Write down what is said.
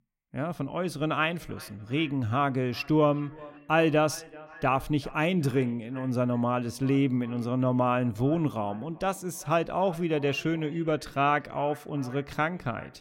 ja, von äußeren Einflüssen, Regen, Hagel, Sturm, all das darf nicht eindringen in unser normales Leben, in unseren normalen Wohnraum und das ist halt auch wieder der schöne Übertrag auf unsere Krankheit.